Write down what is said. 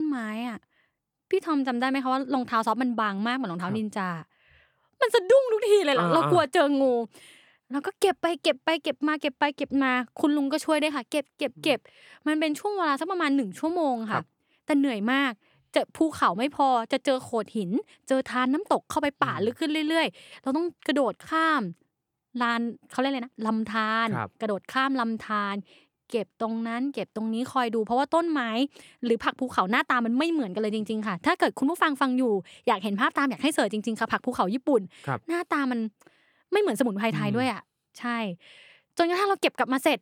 ไม้อ่ะพี่ทอมจําได้ไหมคะว่ารองเท้าซอฟมันบางมากเหมือนรองเท้านินจามันสะดุ้งทุกทีเลยล่ะเรากลัวเจองูแล้วก็เก็บไปเก็บไปเก็บมาเก็บไปเก็บมาคุณลุงก็ช่วยได้ค่ะเก็บเก็บเก็บมันเป็นช่วงเวลาสักประมาณหนึ่งชั่วโมงค่ะแต่เหนื่อยมากจะภูเขาไม่พอจะเจอโขดหินเจอทานน้ำตกเข้าไปป่าลึกขึ้นเรื่อยๆเราต้องกระโดดข้ามลานเขาเรียกเลยนะลำธารกระโดดข้ามลำธารเก็บตรงนั้นเก็บตรงนี้คอยดูเพราะว่าต้นไม้หรือผักภูเขาหน้าตามันไม่เหมือนกันเลยจริงๆค่ะถ้าเกิดคุณผู้ฟังฟังอยู่อยากเห็นภาพตามอยากให้เสิร์จจริงๆค่ะผักภูเขาญี่ปุ่นหน้าตามันไม่เหมือนสมุนไพรไทยด้วยอ่ะใช่จนกระทั่งเราเก็บกลับมาเสร็